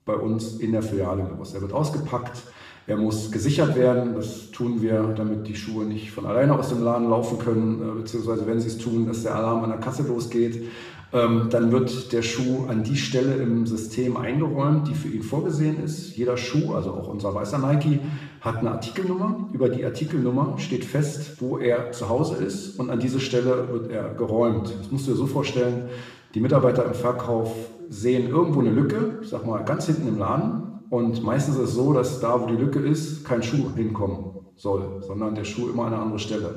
bei uns in der Filiale los. Er wird ausgepackt, er muss gesichert werden. Das tun wir, damit die Schuhe nicht von alleine aus dem Laden laufen können, äh, beziehungsweise wenn sie es tun, dass der Alarm an der Kasse losgeht. Ähm, dann wird der Schuh an die Stelle im System eingeräumt, die für ihn vorgesehen ist. Jeder Schuh also, auch unser weißer Nike hat eine Artikelnummer. Über die Artikelnummer steht fest, wo er zu Hause ist, und an diese Stelle wird er geräumt. Das musst du dir so vorstellen: Die Mitarbeiter im Verkauf sehen irgendwo eine Lücke, ich sag mal ganz hinten im Laden, und meistens ist es so, dass da, wo die Lücke ist, kein Schuh hinkommen soll, sondern der Schuh immer an eine andere Stelle.